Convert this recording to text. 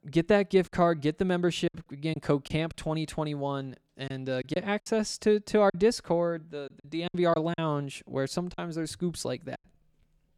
get that gift card. Get the membership again. Code camp twenty twenty one, and uh, get access to to our Discord, the the DMVR lounge, where sometimes there's scoops like that.